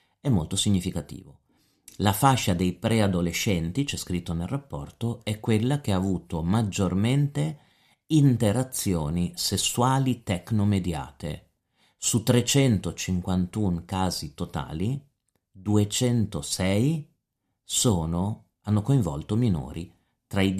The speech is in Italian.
è molto significativo. La fascia dei preadolescenti, c'è scritto nel rapporto, è quella che ha avuto maggiormente interazioni sessuali tecnomediate. Su 351 casi totali, 206... Sono, hanno coinvolto minori tra i